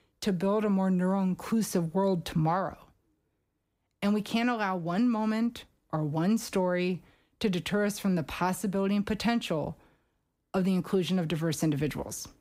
To build a more neuro inclusive world tomorrow. And we can't allow one moment or one story to deter us from the possibility and potential of the inclusion of diverse individuals.